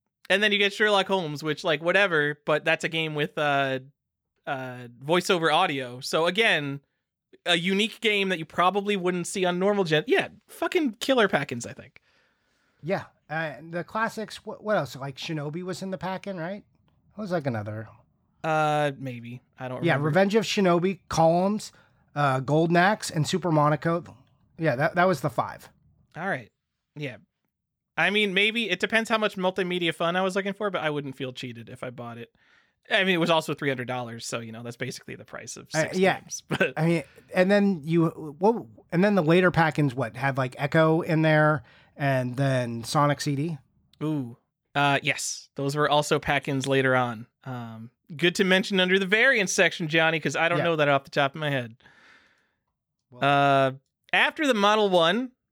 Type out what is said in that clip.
And then you get Sherlock Holmes, which, like, whatever, but that's a game with uh, uh voiceover audio. So, again, a unique game that you probably wouldn't see on normal... gen. Yeah, fucking killer pack I think. Yeah, and uh, the classics... What, what else? Like, Shinobi was in the pack right? What was, like, another... Uh, maybe. I don't yeah, remember. Yeah, Revenge of Shinobi, Columns, uh, Golden Axe, and Super Monaco. Yeah, that, that was the five. All right. Yeah. I mean maybe it depends how much multimedia fun I was looking for but I wouldn't feel cheated if I bought it. I mean it was also $300 so you know that's basically the price of six uh, yeah. games. But I mean and then you what and then the later pack what had like Echo in there and then Sonic CD. Ooh. Uh, yes, those were also pack-ins later on. Um, good to mention under the variant section Johnny cuz I don't yeah. know that off the top of my head. Well, uh, after the model 1